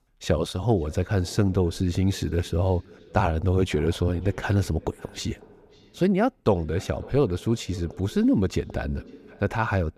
，小时候我在看《圣斗士星矢》的时候，大人都会觉得说你在看了什么鬼东西、啊。所以你要懂得小朋友的书其实不是那么简单的。那他还有